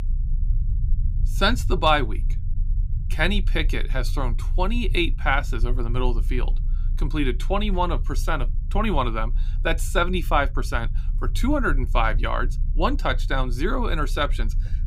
Since the bye week, Kenny Pickett has thrown 28 passes over the middle of the field. Completed 21 of percent of 21 of them, that's 75% for 205 yards, one touchdown, zero interceptions.